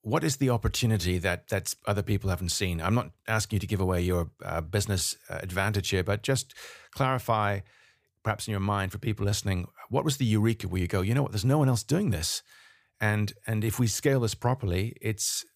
what is the opportunity that that's other people haven't seen? I'm not asking you to give away your uh, business advantage here, but just clarify, perhaps in your mind, for people listening, what was the eureka where you go, you know what, there's no one else doing this. And, and if we scale this properly, it's